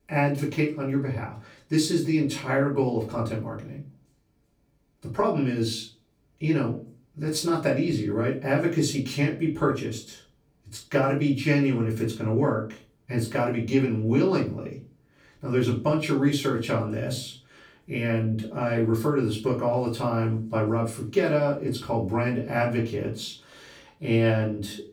advocate on your behalf. This is the entire goal of content marketing. The problem is, you know, that's not that easy, right? Advocacy can't be purchased, it's got to be genuine if it's going to work and it's got to be given willingly now there's a bunch of research on this and i refer to this book all the time by rob forgetta it's called brand advocates and